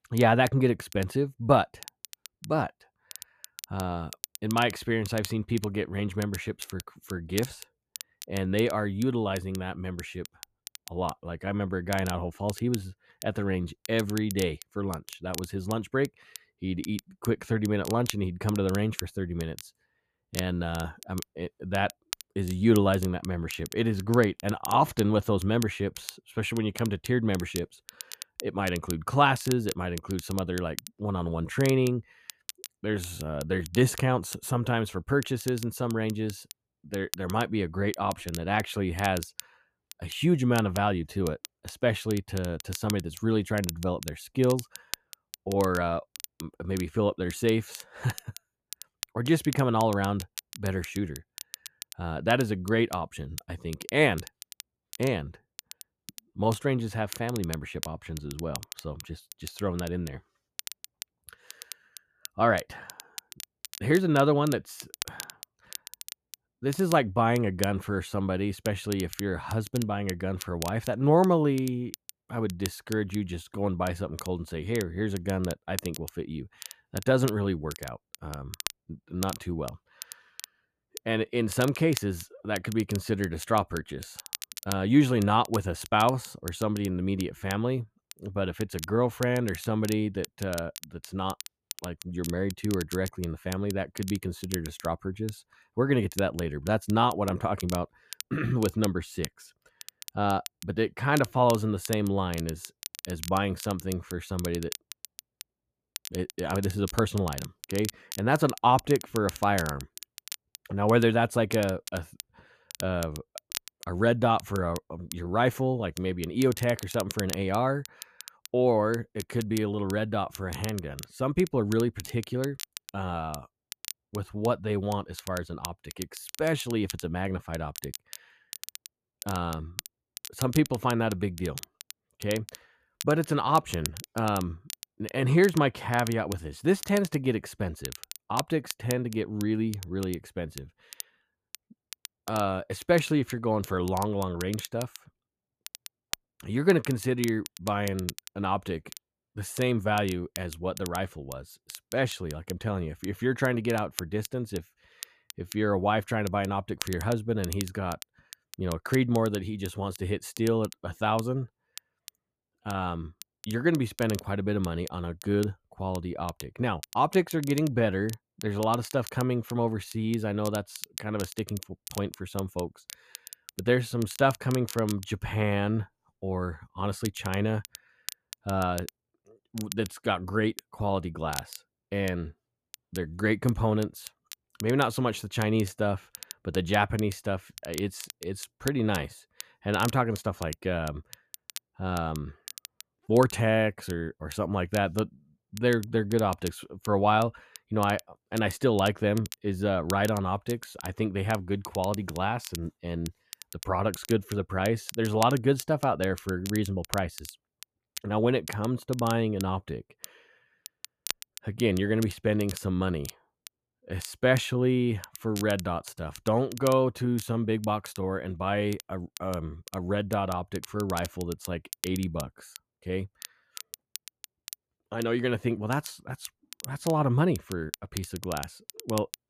Yeah, that can get expensive, but, but, uh, in my experience, I've seen people get range memberships for for gifts, and they are utilizing that membership a lot. Like I remember a guy in outhole Falls; he was at the range every day for lunch. That was his lunch break. He'd eat quick thirty minute lunch, and he'd come to the range for thirty minutes. And uh, I'm, it, that is utilizing that membership. It is great, and often with those memberships, especially when you come to tiered memberships, it might include classes. It might include some other like one on one training. There's uh, there's discounts sometimes for purchases in some ranges. There there might be a great option that actually has a huge amount of value to it, especially to to somebody that's really trying to develop their skills, or uh, maybe fill up their safes, or just become an all around better shooter. Uh, that is a great option, I think. And and most ranges have family membership options as well. So just just throwing that in there all right here's another one that's this is like buying a gun for somebody especially if you're a husband buying a gun for a wife that normally i would discourage you just go and buy something cold and say hey, here's a gun that i think will fit you that doesn't really work out um, not too well and in some cases that could be considered a straw purchase uh, usually not with a spouse or somebody in the immediate family but if it's a girlfriend or somebody that uh, that's not like you're married to or directly in the family, that could be considered a straw purchase. We're going to get to that later, but that's not what I'm talking about with number six. Uh, but it kind of follows in the same line as, as buying something for somebody that, it, I mean, this is a personal item. Okay. And that's an optic for a firearm. Now, whether that's like a, a, a red dot for a, your rifle, like maybe an EOTech or something for an AR or it could be a little red dot for a handgun. Some people are really particular uh, with what they want as far as an optic, especially if it's a magnified optic. Um, some people find that a big deal. Okay. But it's an option. Um, and here's my caveat with this this tends to get expensive. Optics tend to get really, really expensive. Uh, especially if you're going for long, long range stuff, you're going to consider buying an optic the same value as what the rifle was. Especially like I'm telling you, if, if you're trying to get out for distance, if if you're a wife trying to buy an optic for your husband and he's got, you know, a creed more that he just wants to hit steel at a thousand, um, you're gonna be spending quite a bit of money on a good quality optic. Now, optics are getting better. There's a lot of stuff coming from overseas. I know that's kind of a sticking point for some folks, but there's some stuff coming from Japan or honestly China uh that's got great quality glass and they're great components maybe not so much the chinese stuff but the japanese stuff it's it's pretty nice and i'm talking stuff like um um vortex or or something like that The they're they're good optics for a while you know i and i still like them is uh ride on optics i think they have good quality glass and and the products good for the price there's a lot of good stuff out there for reasonable prices now, when it comes to buying an optic, again, you're gonna be spending some money, especially for red dot stuff. Don't go to some big box store and buy a um, a red dot optic for a rifle that's like eighty bucks, okay? I know you're gonna think well that's that's that's a lot of money for a piece of glass. Well,